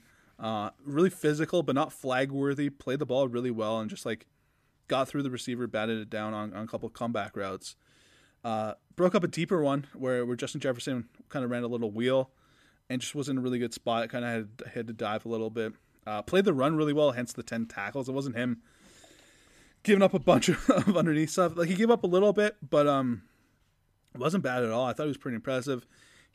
really physical, but not flag worthy. Played the ball really well and just like got through the receiver, batted it down on, on a couple of comeback routes. Uh, broke up a deeper one where where Justin Jefferson kind of ran a little wheel and just was in a really good spot. Kind of had, had to dive a little bit. Uh, played the run really well, hence the ten tackles. It wasn't him giving up a bunch of underneath stuff. Like he gave up a little bit, but um. Wasn't bad at all. I thought he was pretty impressive.